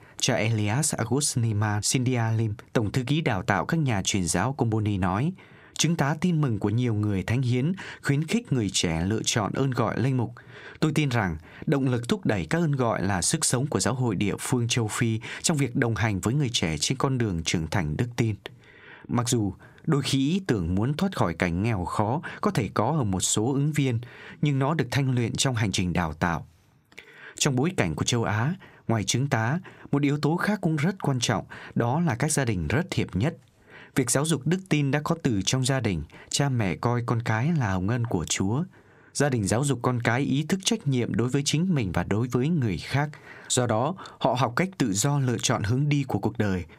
cha Elias Agus Nima Lim, tổng thư ký đào tạo các nhà truyền giáo Comboni nói, Chứng tá tin mừng của nhiều người thánh hiến khuyến khích người trẻ lựa chọn ơn gọi linh mục. Tôi tin rằng, động lực thúc đẩy các ơn gọi là sức sống của giáo hội địa phương châu Phi trong việc đồng hành với người trẻ trên con đường trưởng thành đức tin. Mặc dù, đôi khi ý tưởng muốn thoát khỏi cảnh nghèo khó có thể có ở một số ứng viên, nhưng nó được thanh luyện trong hành trình đào tạo trong bối cảnh của châu á ngoài chứng tá một yếu tố khác cũng rất quan trọng đó là các gia đình rất hiệp nhất việc giáo dục đức tin đã có từ trong gia đình cha mẹ coi con cái là hồng ngân của chúa gia đình giáo dục con cái ý thức trách nhiệm đối với chính mình và đối với người khác do đó họ học cách tự do lựa chọn hướng đi của cuộc đời